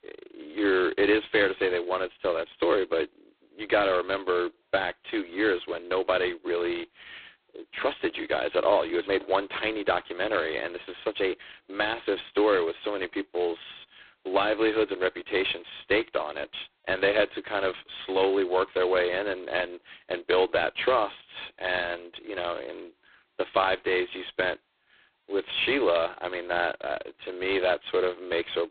you're it is fair to say they wanted to tell that story but you got to remember back 2 years when nobody really trusted you guys at all you had made one tiny documentary and this is such a massive story with so many people's livelihoods and reputations staked on it and they had to kind of slowly work their way in and and and build that trust and you know in the five days you spent with Sheila—I mean, that uh, to me, that sort of makes or